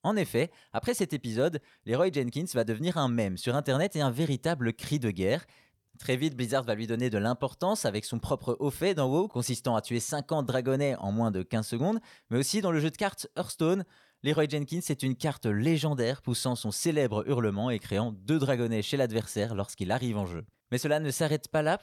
en effet, après cet épisode, Leroy Jenkins va devenir un mème sur Internet et un véritable cri de guerre. Très vite, Blizzard va lui donner de l'importance avec son propre au fait dans WoW consistant à tuer 50 dragonnets en moins de 15 secondes, mais aussi dans le jeu de cartes Hearthstone, Leroy Jenkins est une carte légendaire poussant son célèbre hurlement et créant deux dragonnets chez l'adversaire lorsqu'il arrive en jeu. Mais cela ne s'arrête pas là,